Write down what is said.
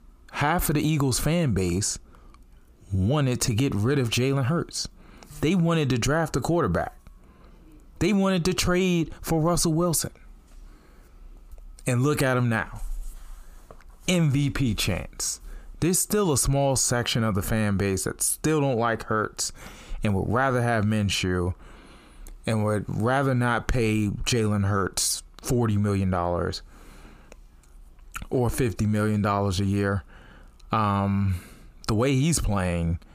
half of the Eagles fan base wanted to get rid of Jalen Hurts. They wanted to draft a quarterback. They wanted to trade for Russell Wilson. And look at him now. MVP chance. There's still a small section of the fan base that still don't like Hurts and would rather have Minshew shoe. And would rather not pay Jalen Hurts forty million dollars or fifty million dollars a year. Um, the way he's playing,